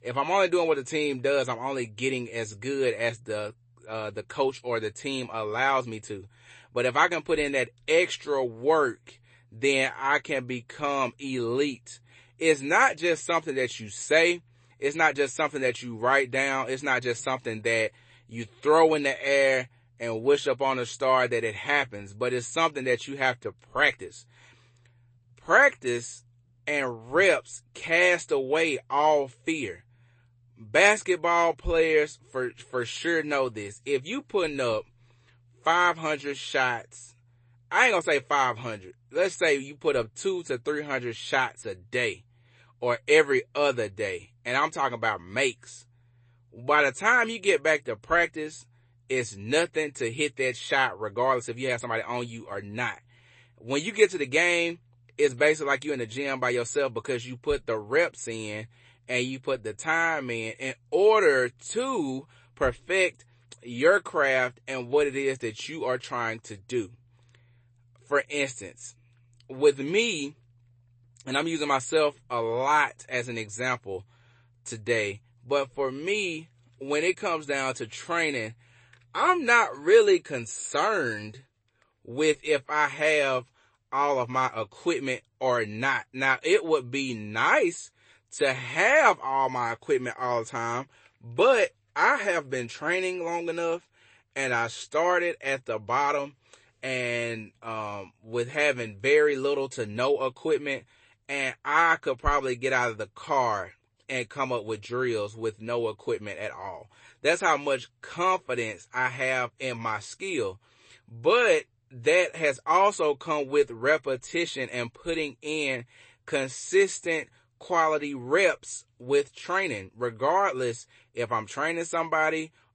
If I'm only doing what the team does, I'm only getting as good as the uh the coach or the team allows me to but if i can put in that extra work then i can become elite it's not just something that you say it's not just something that you write down it's not just something that you throw in the air and wish up on a star that it happens but it's something that you have to practice practice and reps cast away all fear Basketball players for for sure know this. If you putting up 500 shots, I ain't gonna say 500. Let's say you put up two to 300 shots a day, or every other day. And I'm talking about makes. By the time you get back to practice, it's nothing to hit that shot, regardless if you have somebody on you or not. When you get to the game, it's basically like you're in the gym by yourself because you put the reps in. And you put the time in in order to perfect your craft and what it is that you are trying to do. For instance, with me, and I'm using myself a lot as an example today, but for me, when it comes down to training, I'm not really concerned with if I have all of my equipment or not. Now, it would be nice to have all my equipment all the time but i have been training long enough and i started at the bottom and um, with having very little to no equipment and i could probably get out of the car and come up with drills with no equipment at all that's how much confidence i have in my skill but that has also come with repetition and putting in consistent quality reps with training regardless if I'm training somebody